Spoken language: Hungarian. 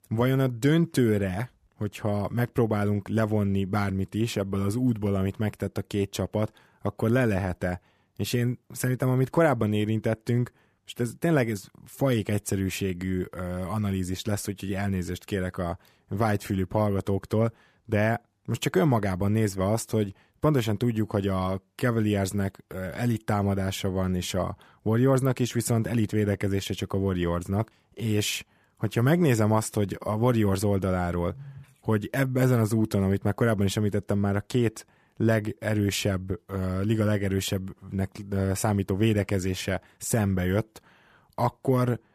vajon a döntőre, hogyha megpróbálunk levonni bármit is ebből az útból, amit megtett a két csapat, akkor le lehet-e? És én szerintem amit korábban érintettünk, most ez tényleg ez fajék egyszerűségű analízis lesz, úgyhogy elnézést kérek a White Phillip hallgatóktól, de most csak önmagában nézve azt, hogy pontosan tudjuk, hogy a Cavaliers-nek elit támadása van, és a Warriors-nak is, viszont elit védekezése csak a warriors és hogyha megnézem azt, hogy a Warriors oldaláról, mm. hogy ebben ezen az úton, amit már korábban is említettem, már a két legerősebb, liga legerősebbnek számító védekezése szembe jött, akkor